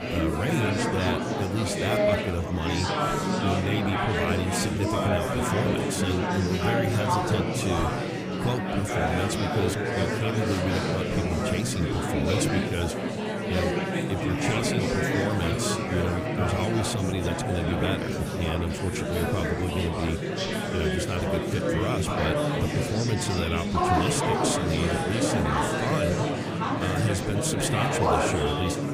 uh, range, that at least that bucket of money, you know, may be providing significant outperformance. And and we're very hesitant to quote performance because you know candidly we don't want people chasing performance because. You know, if you're chasing performance, you know, there's always somebody that's going to do better. And unfortunately, you're probably going to be, you know, just not a good fit for us. But the performance in that opportunistic sleeve, at least in our fund, uh, has been substantial this year, at least